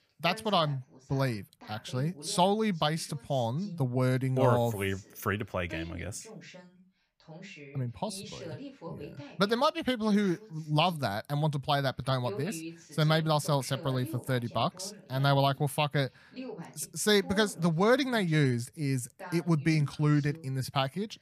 That's what I believe, actually. Solely based upon the wording. Or of, a free free to play game, I guess. I mean possibly. Yeah. But there might be people who love that and want to play that, but don't want this. So maybe they'll sell it separately for 30 bucks. And they were like, well, fuck it. S- see, because the wording they used is it would be included in this package,